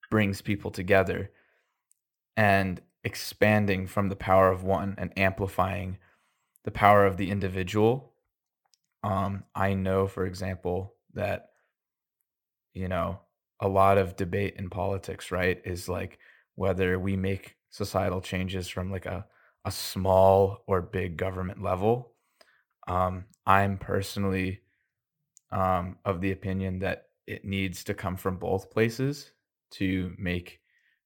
brings people together and expanding from the power of one and amplifying the power of the individual. Um, I know, for example that you know a lot of debate in politics right is like whether we make societal changes from like a, a small or big government level um, i'm personally um, of the opinion that it needs to come from both places to make